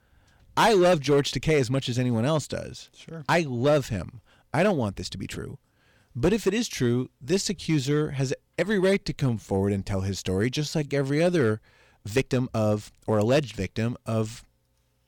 I love George Decay as much as anyone else does. Sure. I love him. I don't want this to be true. But if it is true, this accuser has every right to come forward and tell his story, just like every other victim of. Or alleged victim of